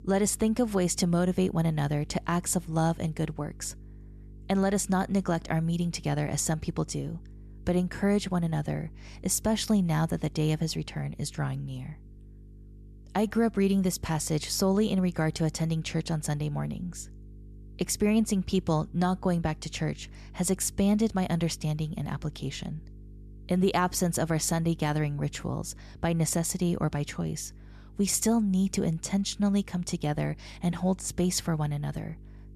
let us think of ways to motivate one another to acts of love and good works and let us not neglect our meeting together as some people do but encourage one another especially now that the day of his return is drawing near. i grew up reading this passage solely in regard to attending church on sunday mornings experiencing people not going back to church has expanded my understanding and application. In the absence of our Sunday gathering rituals by necessity or by choice, we still need to intentionally come together and hold space for one another